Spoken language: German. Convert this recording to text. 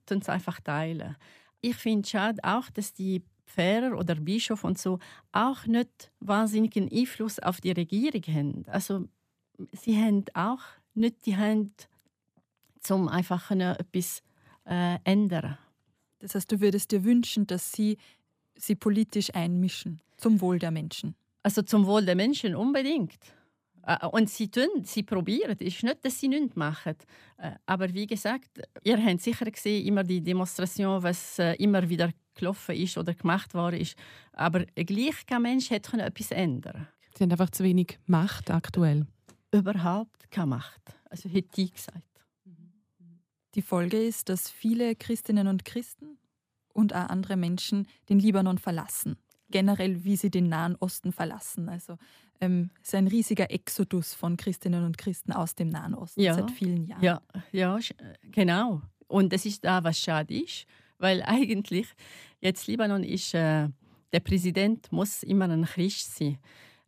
uns einfach teilen. Ich finde schade auch, dass die Pfarrer oder Bischof und so auch nicht, wahnsinnigen Einfluss auf die Regierung haben. Also sie haben auch nicht die Hand zum einfachen etwas äh, ändern. Das heißt, du würdest dir wünschen, dass sie Sie politisch einmischen, zum Wohl der Menschen? Also zum Wohl der Menschen unbedingt. Und sie tun, sie probieren. Es ist nicht, dass sie nichts machen. Aber wie gesagt, ihr habt sicher gesehen, immer die Demonstration, was immer wieder gelaufen ist oder gemacht worden ist. Aber gleich kein Mensch hätte etwas ändern können. Sie haben einfach zu wenig Macht aktuell. Überhaupt keine Macht. Also hat die gesagt. Die Folge ist, dass viele Christinnen und Christen, und auch andere Menschen den Libanon verlassen generell wie sie den Nahen Osten verlassen also ähm, es ist ein riesiger Exodus von Christinnen und Christen aus dem Nahen Osten ja, seit vielen Jahren ja, ja sch- genau und das ist da was schade ist weil eigentlich jetzt Libanon ist äh, der Präsident muss immer ein Christ sein äh,